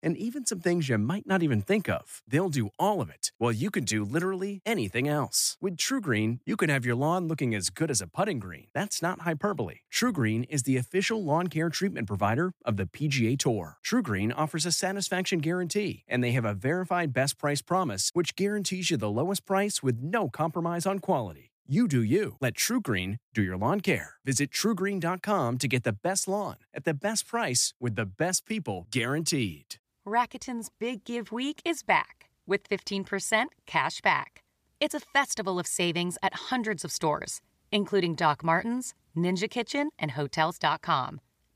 and even some things you might not even think of. They'll do all of it, while well, you can do literally anything else. With True Green, you can have your lawn looking as good as a putting green. That's not hyperbole. True green is the official lawn care treatment provider of the PGA Tour. True green offers a satisfaction guarantee, and they have a verified best price promise, which guarantees you the lowest price with no compromise on quality. You do you. Let TrueGreen do your lawn care. Visit truegreen.com to get the best lawn at the best price with the best people guaranteed. Rakuten's Big Give Week is back with 15% cash back. It's a festival of savings at hundreds of stores, including Doc Martens, Ninja Kitchen, and Hotels.com.